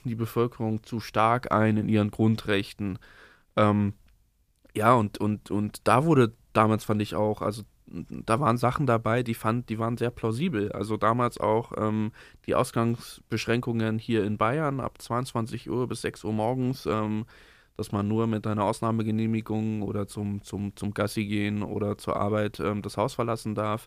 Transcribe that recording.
die Bevölkerung zu stark ein in ihren Grundrechten. Ähm, ja und, und, und da wurde damals, fand ich auch, also da waren Sachen dabei, die, fand, die waren sehr plausibel. Also, damals auch ähm, die Ausgangsbeschränkungen hier in Bayern ab 22 Uhr bis 6 Uhr morgens, ähm, dass man nur mit einer Ausnahmegenehmigung oder zum, zum, zum Gassi gehen oder zur Arbeit ähm, das Haus verlassen darf.